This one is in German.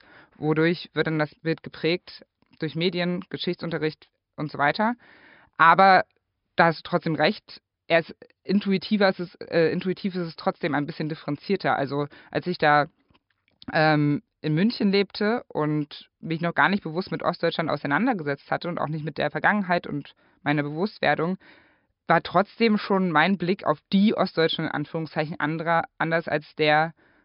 wodurch wird dann das Bild geprägt durch Medien, Geschichtsunterricht und so weiter. Aber da hast du trotzdem recht, Erst intuitiver ist es, äh, intuitiv ist es trotzdem ein bisschen differenzierter. Also, als ich da. Ähm, in München lebte und mich noch gar nicht bewusst mit Ostdeutschland auseinandergesetzt hatte und auch nicht mit der Vergangenheit und meiner Bewusstwerdung war trotzdem schon mein Blick auf die ostdeutschen in Anführungszeichen anderer, anders als der